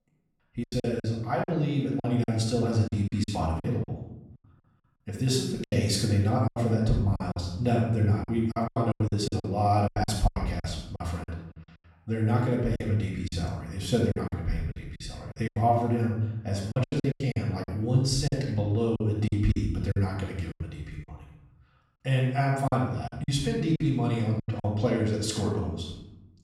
He says, "I believe Atlanta United still has a DP spot available. If this is the case, could they not offer that to Miles? No, they're not. We, I've gone over this in a lot of past podcasts, my friend." They're not going to pay him a DP salary. They've said they're not going to pay him a DP salary. They've offered him as much as they can, like one cent below a DP, but they're not going to give him a DP money. And I'm fine with that. You spend DP money on on players that score goals,